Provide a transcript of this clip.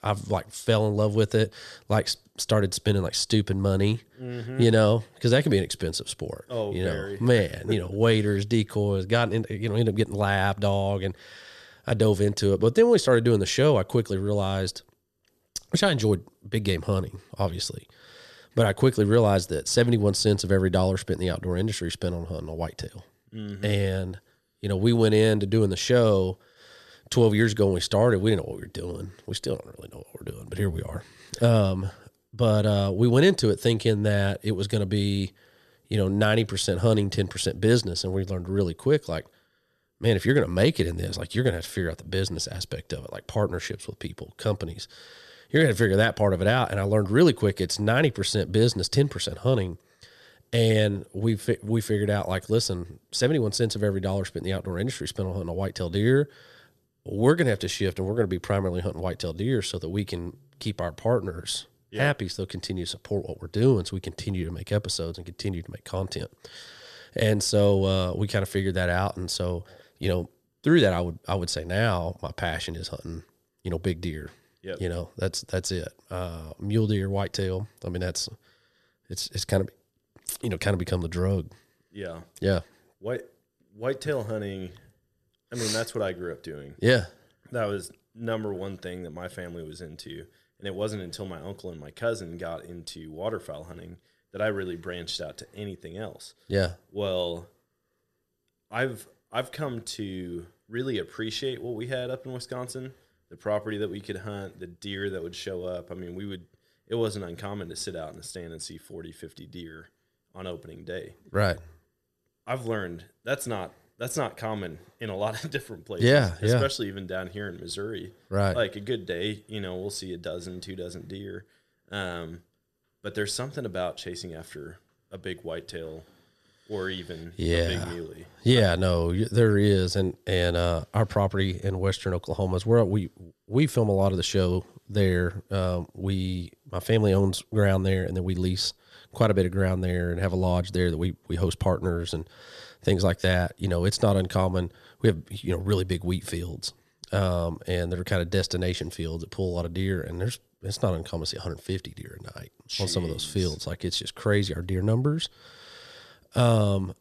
I've like fell in love with it, like started spending like stupid money, mm-hmm. you know, because that can be an expensive sport. Oh, you very. Know, man, you know, waiters, decoys, gotten you know, ended up getting lab dog, and I dove into it. But then when we started doing the show, I quickly realized, which I enjoyed big game hunting, obviously, but I quickly realized that seventy one cents of every dollar spent in the outdoor industry spent on hunting a whitetail, mm-hmm. and you know, we went into doing the show. Twelve years ago, when we started, we didn't know what we were doing. We still don't really know what we're doing, but here we are. Um, but uh, we went into it thinking that it was going to be, you know, ninety percent hunting, ten percent business. And we learned really quick, like, man, if you are going to make it in this, like, you are going to have to figure out the business aspect of it, like partnerships with people, companies. You are going to figure that part of it out. And I learned really quick, it's ninety percent business, ten percent hunting. And we fi- we figured out, like, listen, seventy one cents of every dollar spent in the outdoor industry spent on hunting a whitetail deer. We're going to have to shift, and we're going to be primarily hunting white whitetail deer, so that we can keep our partners yep. happy, so they'll continue to support what we're doing, so we continue to make episodes and continue to make content. And so uh, we kind of figured that out. And so, you know, through that, I would I would say now my passion is hunting, you know, big deer. Yeah. You know, that's that's it. Uh, mule deer, whitetail. I mean, that's, it's it's kind of, you know, kind of become the drug. Yeah. Yeah. White whitetail hunting. I mean that's what I grew up doing. Yeah. That was number one thing that my family was into. And it wasn't until my uncle and my cousin got into waterfowl hunting that I really branched out to anything else. Yeah. Well, I've I've come to really appreciate what we had up in Wisconsin, the property that we could hunt, the deer that would show up. I mean, we would it wasn't uncommon to sit out in the stand and see 40, 50 deer on opening day. Right. I've learned that's not that's not common in a lot of different places yeah, yeah. especially even down here in Missouri right like a good day you know we'll see a dozen two dozen deer um but there's something about chasing after a big whitetail or even yeah a big mealy. yeah no there is and and uh our property in western Oklahoma is where we we film a lot of the show there um we my family owns ground there and then we lease quite a bit of ground there and have a lodge there that we we host partners and things like that you know it's not uncommon we have you know really big wheat fields um, and they're kind of destination fields that pull a lot of deer and there's it's not uncommon to see 150 deer a night Jeez. on some of those fields like it's just crazy our deer numbers um